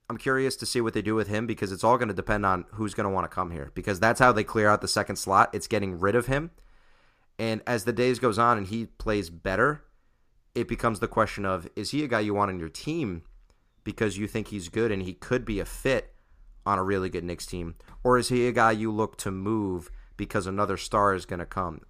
I'm curious to see what they do with him because it's all going to depend on who's going to want to come here because that's how they clear out the second slot, it's getting rid of him. And as the days goes on and he plays better, it becomes the question of is he a guy you want on your team because you think he's good and he could be a fit on a really good Knicks team, or is he a guy you look to move because another star is going to come.